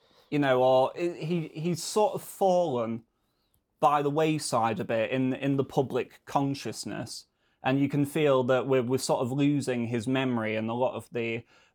you know, or he, he's sort of fallen by the wayside a bit in, in the public consciousness. And you can feel that we're, we're sort of losing his memory and a lot of the